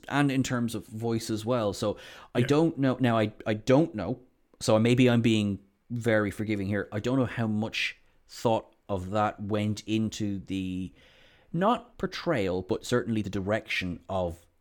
and in terms of voice as well so i yeah. don't know now i i don't know so maybe i'm being very forgiving here i don't know how much thought of that went into the not portrayal but certainly the direction of